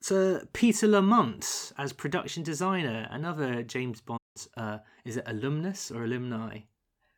uh, Peter Lamont as production designer, another James Bond uh, is it alumnus or alumni?